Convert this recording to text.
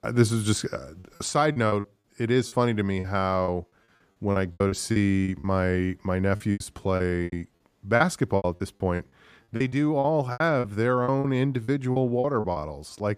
This is just a side note. It is funny to me how when I go to see my my nephews play basketball at this point, they do all have their own individual water bottles.